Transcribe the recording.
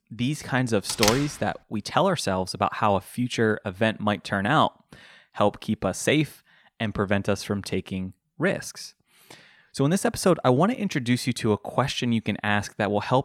these kinds of stories that we tell ourselves about how a future event might turn out help keep us safe and prevent us from taking risks. So, in this episode, I want to introduce you to a question you can ask that will